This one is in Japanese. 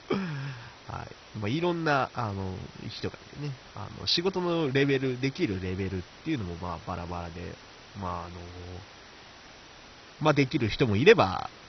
はいまあ、いろんなあの人がいてねあの仕事のレベルできるレベルっていうのも、まあ、バラバラでできる人もいれば